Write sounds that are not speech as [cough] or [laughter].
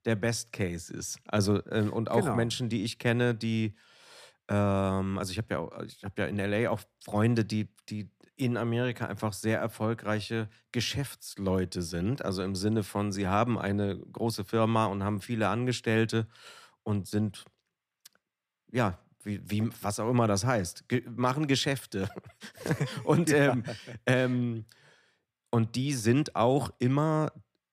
der best case ist. also und auch genau. menschen, die ich kenne, die ähm, also ich habe ja, hab ja in la auch freunde die, die in amerika einfach sehr erfolgreiche geschäftsleute sind also im sinne von sie haben eine große firma und haben viele angestellte und sind ja wie, wie, was auch immer das heißt, Ge- machen Geschäfte. [laughs] und, ja. ähm, ähm, und die sind auch immer